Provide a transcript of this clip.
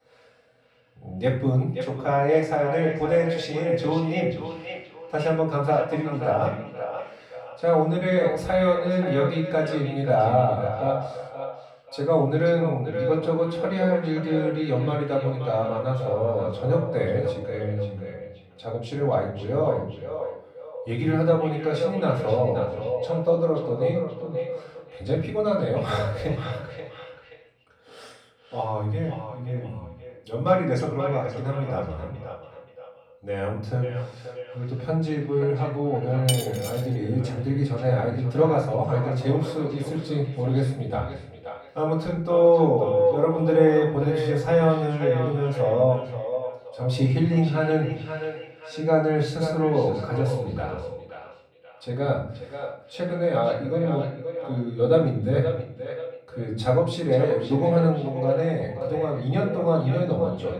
예쁜 조카의 사연을 보내주신 조은님 다시 한번 감사드립니다. 자 오늘의 사연은 여기까지입니다. 아까 제가 오늘은 이것저것 처리할 일들이 연말이다 보니까 많아서 저녁 때 지금 작업실에 와 있고요 얘기를 하다 보니까 신이 나서 엄청 떠들었더니 또 굉장히 피곤하네요. 아 이게 음, 연말이래서 그런 거 같긴 합니다만. 네 아무튼. 이걸 또 편집을 하고 오늘 아이들이 잠들기 전에 아이들 들어가서 아이들 재울 수 있을지 모르겠습니다. 아무튼 또 여러분들의 보내주신 사연을 읽으면서 잠시 힐링하는 시간을 스스로 가졌습니다. 제가 최근에 아 이거는 뭐그 여담인데 그 작업실에 여기 녹음하는 공간에 그동안 2년 동안 2년이 넘었죠.